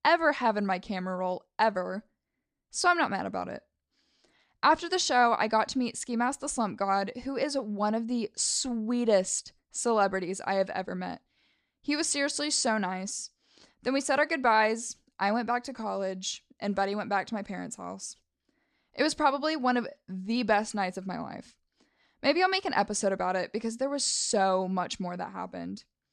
ever have in my camera roll, ever. So I'm not mad about it. After the show, I got to meet Ski Mask the Slump God, who is one of the sweetest celebrities I have ever met. He was seriously so nice. Then we said our goodbyes, I went back to college, and Buddy went back to my parents' house. It was probably one of the best nights of my life. Maybe I'll make an episode about it because there was so much more that happened.